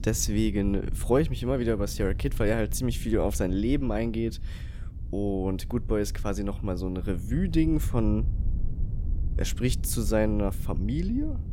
deswegen freue ich mich immer wieder über Sierra Kid, weil er halt ziemlich viel auf sein Leben eingeht. Und Good Boy ist quasi nochmal so ein Revue-Ding von. Er spricht zu seiner Familie.